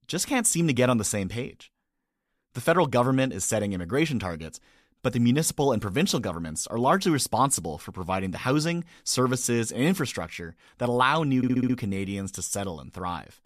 just can't seem to get on the same page the federal government is setting immigration targets but the municipal and provincial governments are largely responsible for providing the housing services and infrastructure that allow new canadians to settle and thrive